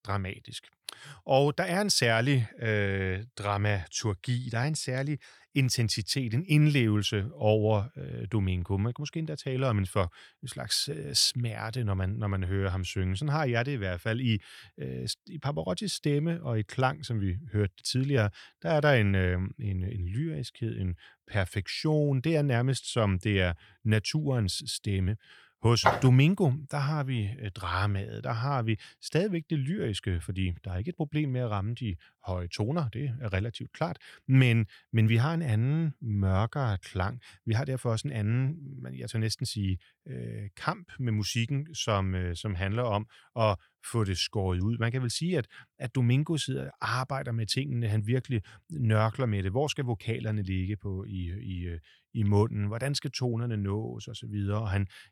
dramatisk. Og der er en særlig øh, dramaturgi, der er en særlig intensitet, en indlevelse over øh, Domingo. Man kan måske endda tale om en, for en slags øh, smerte, når man, når man hører ham synge. Sådan har jeg det i hvert fald. I, øh, i Paparotis stemme og i klang, som vi hørte tidligere, der er der en, øh, en, en lyriskhed, en perfektion. Det er nærmest, som det er naturens stemme. Hos Domingo, der har vi dramaet. Der har vi stadigvæk det lyriske, fordi der er ikke et problem med at ramme de høje toner. Det er relativt klart. Men, men vi har en anden mørkere klang. Vi har derfor også en anden, jeg tror næsten sige, kamp med musikken, som, som handler om. At få det skåret ud. Man kan vel sige, at, at, Domingo sidder arbejder med tingene, han virkelig nørkler med det. Hvor skal vokalerne ligge på i, i, i munden? Hvordan skal tonerne nås? Og, så videre. og han